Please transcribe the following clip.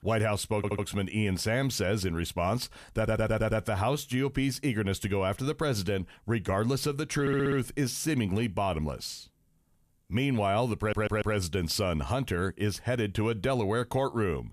White House spokesman Ian Sam says in response that the House GOP's eagerness to go after the president, regardless of the truth, is seemingly bottomless. Meanwhile, the president's son, Hunter, is headed to a Delaware courtroom.